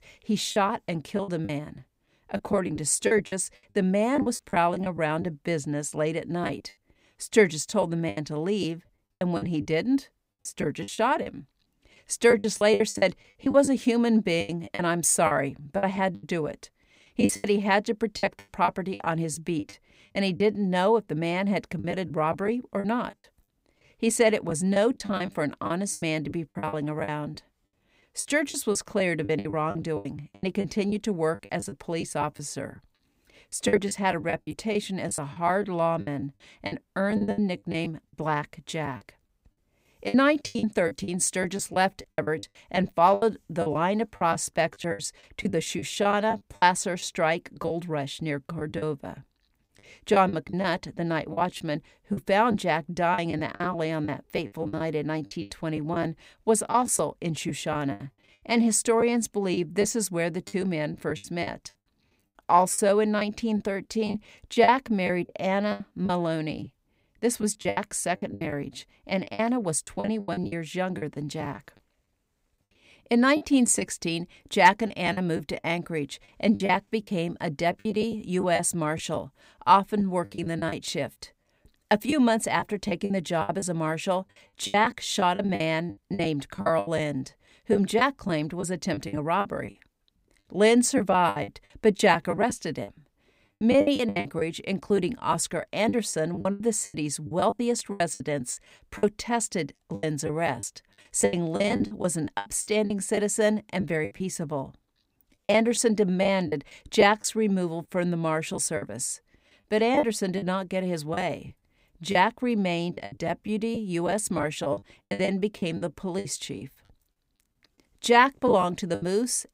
he shot and killed a man. According to Sturgis, the man was prowling around a business late at night. Sturgis told the man to leave, and when he didn't, Sturgis shot him. Sturgis later said, He was a human being and I'm sorry, but I had to do it. He said he had to protect the property on his beat and he didn't know if the man had committed robbery or not. He said it was no time for an honest man to be prowling around. Sturgis was cleared of any wrongdoing and he continued to work as a police officer. Sturgis had a reputation as a hard lawman and earned the nickname Black Jack. In 1913, Sturgis left Everett and followed the line of prospectors to the Shoshana Placer Strike Gold Rush near Cordova. John McNutt, the night watchman who found Jack dying in the alley on that fateful night in 1921, was also in Shoshana, and historians believe this is where the two men first met. Also in 1913, Jack married Anna Maloney. This was Jack's second marriage, and Anna was 21 years younger than Jack. In 1916, Jack and Anna moved to Anchorage, and Jack became a deputy U.S. Marshal, often working the night shift. A few months after taking the job as a marshal, Jack shot a man named Carl Lind, whom Jack claimed was attempting a robbery. Lind survived, but Jack arrested him. Many in Anchorage, including Oscar Anderson, one of the city's wealthiest residents, protested Lind's arrest, saying Lind was an upstanding citizen and very peaceable. Anderson demanded Jack's removal from the marshal service, but Anderson did not get his way. Jack remained a deputy U.S. marshal and then became the police chief. Jack belonged to the Moose